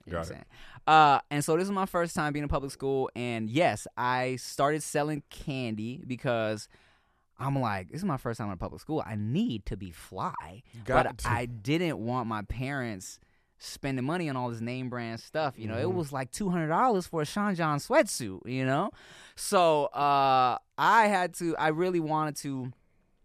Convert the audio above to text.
what it. I'm saying? Uh, and so this is my first time being in public school and yes, I started selling candy because I'm like, this is my first time in a public school. I need to be fly. Got but to. I didn't want my parents spending money on all this name brand stuff, you know. Mm-hmm. It was like two hundred dollars for a Sean sweatsuit, you know? So uh, I had to I really wanted to